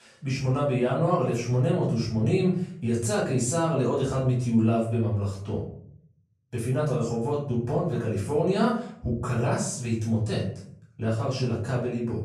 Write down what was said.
ב-8 בינואר 1880, יצא הקיסר לעוד אחד מטיוליו בממלכתו. בפינת הרחובות דופונט וקליפורניה, הוא קרס והתמוטט לאחר שלקה בליבו.